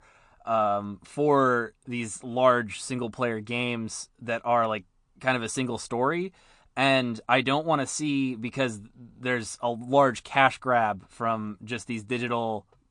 um, for these large single player games that are like kind of a single story. And I don't want to see, because there's a large cash grab from just these digital